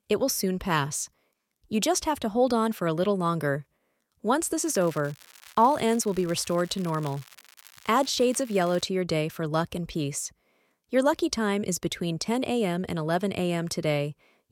it will soon pass. You just have to hold on for a little longer. Once this is over, all ends will be restored to normal. Add shades of yellow to your day for luck and peace. Your lucky time is between 10 a.m. and 11 a.m. today.